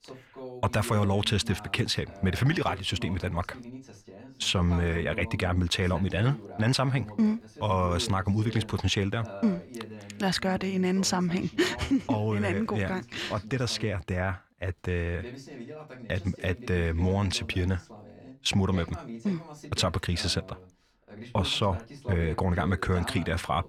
Og der får jeg lov til at stifte bekendtskab med det familieretlige system i Danmark, som jeg rigtig gerne vil tale om i anden, en anden sammenhæng, mm. og snakke om udviklingspotentiale der. Mm. Lad os gøre det i en anden sammenhæng. Og, en anden god ja. gang. Og det, der sker, det er, at, at, at, at, at moren til pigerne smutter med dem mm. og tager på krisecenter. Og så går en gang med at køre en krig derfra,